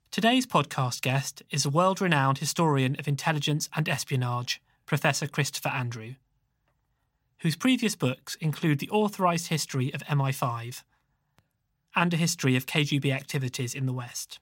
Today's podcast guest is a world-renowned historian of intelligence and espionage, Professor Christopher Andrew, whose previous books include the authorised history of MI5 and a history of KGB activities in the West.